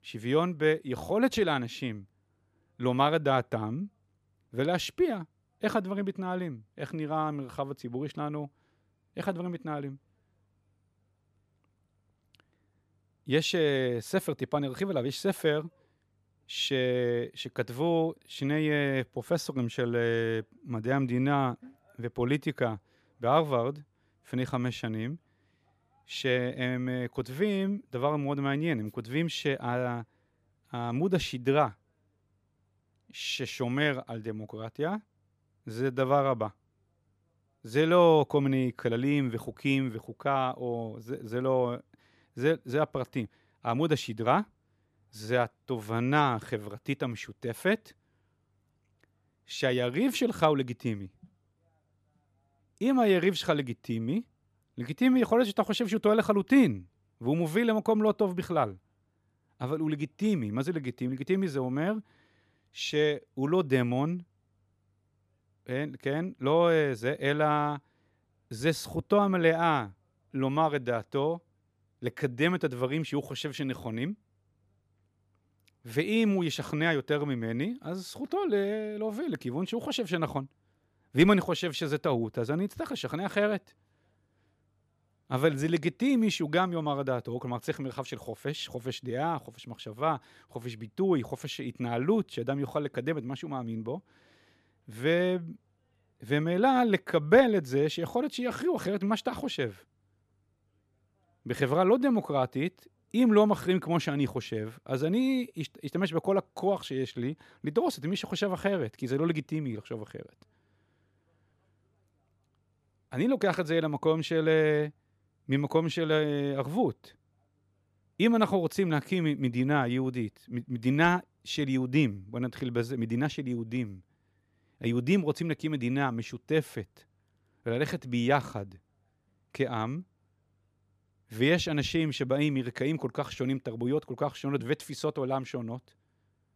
שוויון ביכולת של האנשים לומר את דעתם ולהשפיע איך הדברים מתנהלים, איך נראה המרחב הציבורי שלנו. איך הדברים מתנהלים? יש ספר, טיפה נרחיב עליו, יש ספר ש... שכתבו שני פרופסורים של מדעי המדינה ופוליטיקה בהרווארד לפני חמש שנים, שהם כותבים דבר מאוד מעניין, הם כותבים שהעמוד שה... השדרה ששומר על דמוקרטיה זה דבר הבא. זה לא כל מיני כללים וחוקים וחוקה או זה, זה לא, זה, זה הפרטים. עמוד השדרה זה התובנה החברתית המשותפת שהיריב שלך הוא לגיטימי. אם היריב שלך לגיטימי, לגיטימי יכול להיות שאתה חושב שהוא טועה לחלוטין והוא מוביל למקום לא טוב בכלל, אבל הוא לגיטימי. מה זה לגיטימי? לגיטימי זה אומר שהוא לא דמון. כן, כן, לא זה, אלא זה זכותו המלאה לומר את דעתו, לקדם את הדברים שהוא חושב שנכונים, ואם הוא ישכנע יותר ממני, אז זכותו להוביל לכיוון שהוא חושב שנכון. ואם אני חושב שזה טעות, אז אני אצטרך לשכנע אחרת. אבל זה לגיטימי שהוא גם יאמר את דעתו, כלומר צריך מרחב של חופש, חופש דעה, חופש מחשבה, חופש ביטוי, חופש התנהלות, שאדם יוכל לקדם את מה שהוא מאמין בו. ו... ומעלה לקבל את זה שיכול להיות שיכריעו אחרת ממה שאתה חושב. בחברה לא דמוקרטית, אם לא מכריעים כמו שאני חושב, אז אני אשתמש בכל הכוח שיש לי לדרוס את מי שחושב אחרת, כי זה לא לגיטימי לחשוב אחרת. אני לוקח את זה למקום של... ממקום של ערבות. אם אנחנו רוצים להקים מדינה יהודית, מדינה של יהודים, בואו נתחיל בזה, מדינה של יהודים, היהודים רוצים להקים מדינה משותפת וללכת ביחד כעם, ויש אנשים שבאים מרקעים כל כך שונים, תרבויות כל כך שונות ותפיסות עולם שונות,